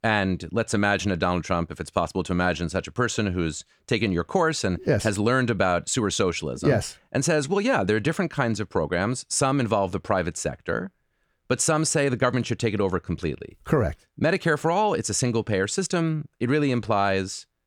And let's imagine a Donald Trump, if it's possible to imagine such a person who's taken your course and yes. has learned about sewer socialism yes. and says, well, yeah, there are different kinds of programs, some involve the private sector. But some say the government should take it over completely. Correct. Medicare for all, it's a single payer system. It really implies,